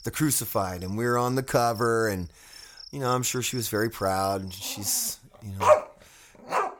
the crucified, and we were on the cover. And, you know, I'm sure she was very proud. And she's, you know.